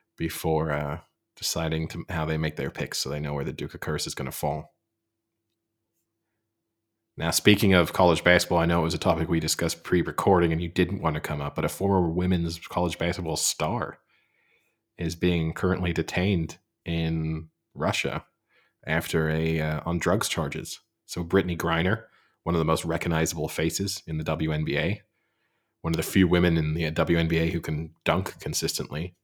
Before uh, deciding to, how they make their picks, so they know where the Duke of Curse is going to fall. Now, speaking of college baseball, I know it was a topic we discussed pre recording and you didn't want to come up, but a former women's college basketball star is being currently detained in Russia after a, uh, on drugs charges. So, Brittany Griner, one of the most recognizable faces in the WNBA. One of the few women in the WNBA who can dunk consistently,